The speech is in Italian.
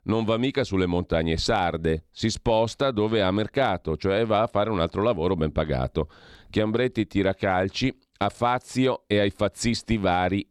non va mica sulle montagne sarde, si sposta dove ha mercato, cioè va a fare un altro lavoro ben pagato. Chiambretti tira calci a Fazio e ai fazzisti vari